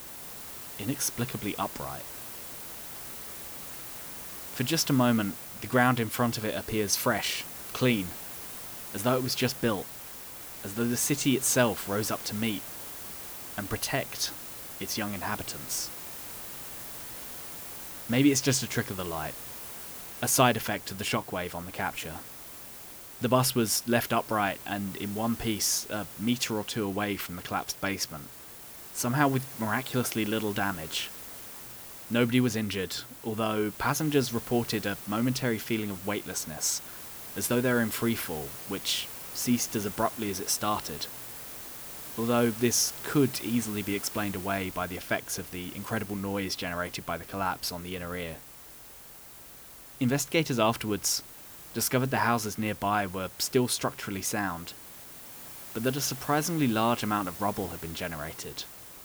inexplicably upright. For just a moment, the ground in front of it appears fresh, clean, as though it was just built. As though the city itself rose up to meet and protect its young inhabitants. Maybe it's just a trick of the light, a side effect of the shockwave on the capture. The bus was left upright and in one piece a metre or two away from the collapsed basement, somehow with miraculously little damage. Nobody was injured, although passengers reported a momentary feeling of weightlessness, as though they were in freefall, which Ceased as abruptly as it started, although this could easily be explained away by the effects of the incredible noise generated by the collapse on the inner ear. Investigators afterwards discovered the houses nearby were still structurally sound, but that a surprisingly large amount of rubble had been generated,